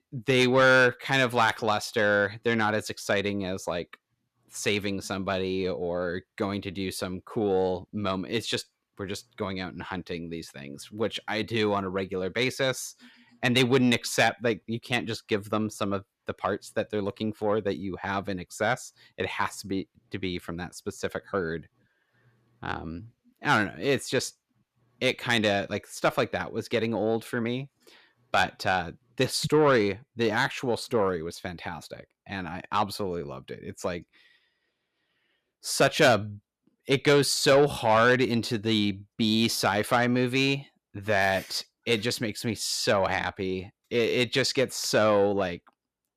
they were kind of lackluster. They're not as exciting as like saving somebody or going to do some cool moment. It's just we're just going out and hunting these things, which I do on a regular basis. And they wouldn't accept like you can't just give them some of the parts that they're looking for that you have in excess. It has to be to be from that specific herd. Um I don't know. It's just, it kind of like stuff like that was getting old for me. But uh this story, the actual story was fantastic. And I absolutely loved it. It's like such a, it goes so hard into the B sci fi movie that it just makes me so happy. It, it just gets so like,